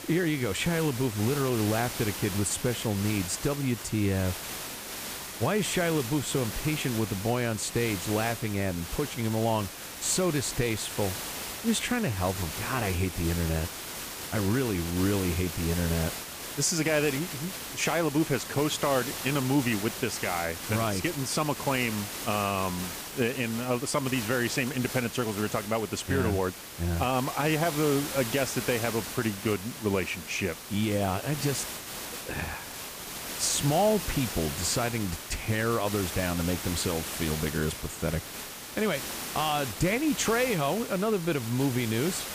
here you go, Shia LaBeouf literally laughed at a kid with special needs. WTF. Why is Shia LaBeouf so impatient with the boy on stage, laughing at and pushing him along? So distasteful. He was trying to help him. God, I hate the internet. I really, really hate the internet. This is a guy that he, he Shia LaBeouf has co-starred in a movie with. This guy that's right. getting some acclaim um, in some of these very same independent circles we were talking about with the Spirit yeah. Awards. Yeah. Um, I have a, a guess that they have a pretty good relationship. Yeah, I just. small people deciding to tear others down to make themselves feel bigger is pathetic. Anyway, uh, Danny Trejo, another bit of movie news.